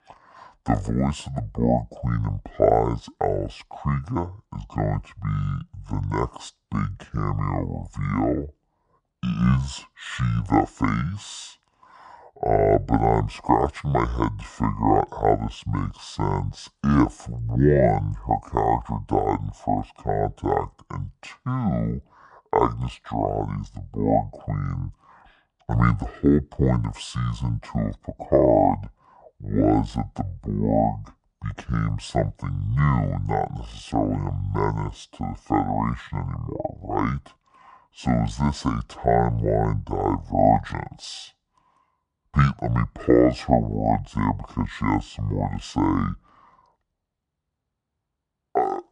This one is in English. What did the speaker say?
The voice of the Borg Queen implies Alice Krieger is going to be the next big cameo reveal. Is she the face? Uh, but I'm scratching my head to figure out how this makes sense if, one, her character died in first contact, and two, Agnes Gerardi is the Borg Queen. I mean, the whole point of season two of Picard was that the Borg became something new, not necessarily a menace to the Federation anymore, right? So, is this a timeline divergence? Pete, let me pause her words there because she has some more to say.